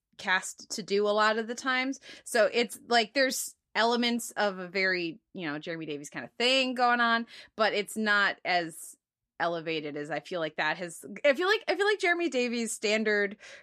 cast to do a lot of the times. So it's like there's elements of a very, you know, Jeremy Davies kind of thing going on, but it's not as elevated as I feel like that has. I feel like I feel like Jeremy Davies' standard